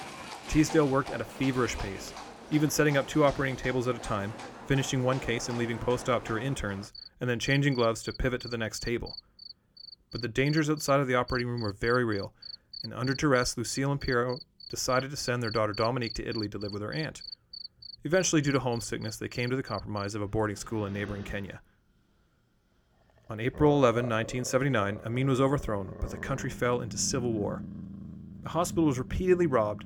Teasdale worked at a feverish pace, even setting up two operating tables at a time, finishing one case and leaving post op to her interns, and then changing gloves to pivot to the next table. But the dangers outside of the operating room were very real, and under duress, Lucille and Piero decided to send their daughter Dominique to Italy to live with her aunt. Eventually, due to homesickness, they came to the compromise of a boarding school in neighboring Kenya. On April 11, 1979, Amin was overthrown, but the country fell into civil war. The hospital was repeatedly robbed,